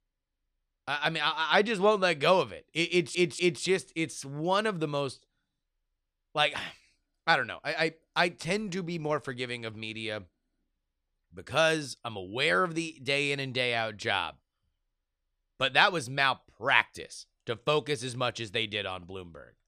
I, I mean, I, I just won't let go of it. it. It's just, it's one of the most, like, I don't know. I, I I tend to be more forgiving of media because I'm aware of the day in and day out job, but that was malpractice. To focus as much as they did on Bloomberg,